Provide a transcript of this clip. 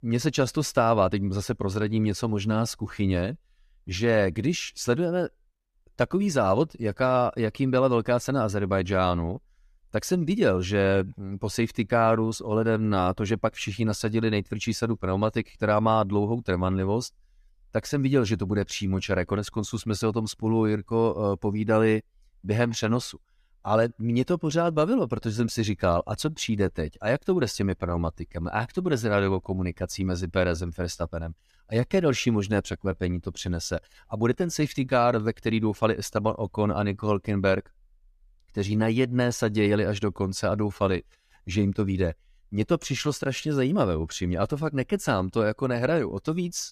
mně se často stává, teď zase prozradím něco možná z kuchyně, že když sledujeme takový závod, jaká, jakým byla velká cena Azerbajdžánu, tak jsem viděl, že po safety caru s oledem na to, že pak všichni nasadili nejtvrdší sadu pneumatik, která má dlouhou trvanlivost, tak jsem viděl, že to bude přímo čaré. Konec konců jsme se o tom spolu, Jirko, povídali během přenosu. Ale mě to pořád bavilo, protože jsem si říkal, a co přijde teď? A jak to bude s těmi pneumatikami? A jak to bude s rádiovou komunikací mezi Perezem a Verstappenem? A jaké další možné překvapení to přinese? A bude ten safety guard, ve který doufali Esteban Ocon a Nico Kinberg, kteří na jedné sadě jeli až do konce a doufali, že jim to vyjde. Mně to přišlo strašně zajímavé, upřímně. A to fakt nekecám, to jako nehraju. O to víc